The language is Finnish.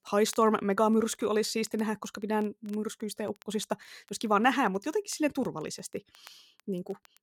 highstorm-megamyrsky olisi siisti nähdä, koska pidän myrskyistä ja ukkosista. Olisi kiva nähdä, mutta jotenkin sille turvallisesti. Niin kuin,